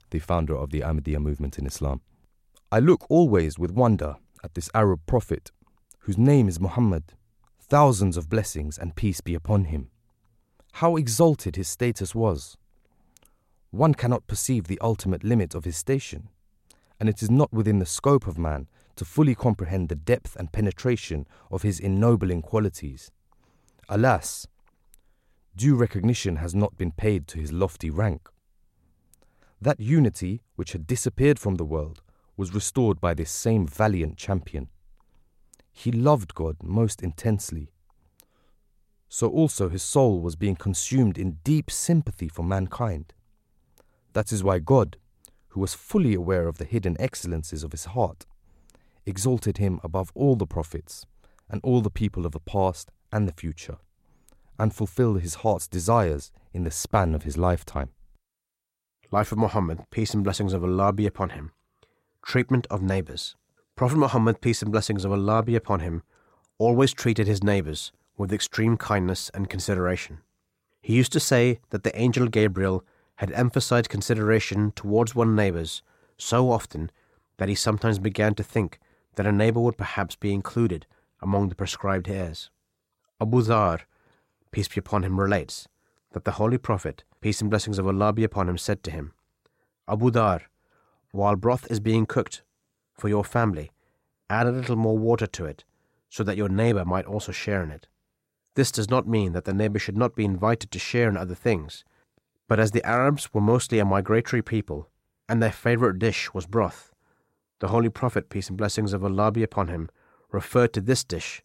the founder of the Ahmadiyya movement in Islam. I look always with wonder at this Arab prophet, whose name is Muhammad. Thousands of blessings and peace be upon him. How exalted his status was! One cannot perceive the ultimate limit of his station, and it is not within the scope of man to fully comprehend the depth and penetration of his ennobling qualities. Alas, Due recognition has not been paid to his lofty rank; that unity which had disappeared from the world was restored by this same valiant champion; he loved God most intensely; so also his soul was being consumed in deep sympathy for mankind; that is why God, who was fully aware of the hidden excellences of his heart, exalted him above all the prophets and all the people of the past and the future and fulfilled his heart's desires in the span of his lifetime life of muhammad peace and blessings of allah be upon him treatment of neighbours prophet muhammad peace and blessings of allah be upon him always treated his neighbours with extreme kindness and consideration he used to say that the angel gabriel had emphasised consideration towards one's neighbours so often that he sometimes began to think that a neighbour would perhaps be included among the prescribed heirs abu zar Peace be upon him, relates that the Holy Prophet, peace and blessings of Allah be upon him, said to him, Abu Dar, while broth is being cooked for your family, add a little more water to it, so that your neighbor might also share in it. This does not mean that the neighbor should not be invited to share in other things, but as the Arabs were mostly a migratory people, and their favorite dish was broth, the Holy Prophet, peace and blessings of Allah be upon him, referred to this dish